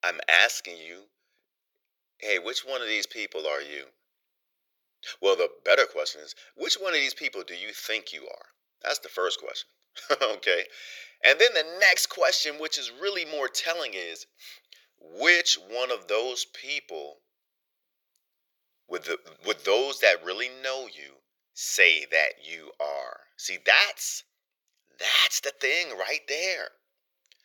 I'm asking you, hey, which one of these people are you? Well, the better question is, which one of these people do you think you are? That's the first question. okay. And then the next question, which is really more telling, is, which one of those people? With the would those that really know you say that you are. See, that's that's the thing right there.